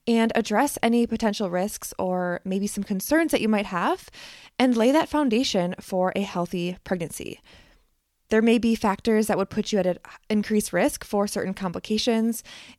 and address any potential risks or maybe some concerns that you might have and lay that foundation for a healthy pregnancy. There may be factors that would put you at an increased risk for certain complications.